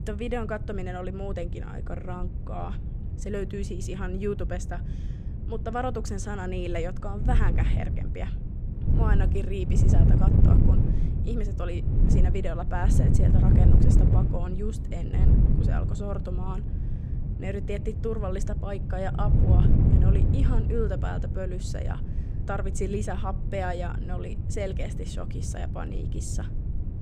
Tämän videon katsominen oli muutenkin aika rankkaa. Se löytyy siis ihan YouTubesta, mutta varoituksen sana niille, jotka on vähänkään herkempiä. Mua ainakin riipi sisältä katsoa, kun ihmiset oli siinä videolla päässeet sieltä rakennuksesta pakoon just ennen, kuin se alkoi sortumaan. Ne yritti etsiä turvallista paikkaa ja apua, ja ne oli ihan yltäpäältä pölyssä ja Tarvitsi lisää happea ja ne oli selkeästi shokissa ja paniikissa.